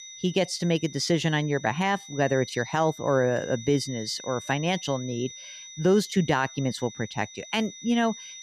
he gets to make a decision on your behalf whether it's your health or a, a business or a financial need those two documents will protect you and you know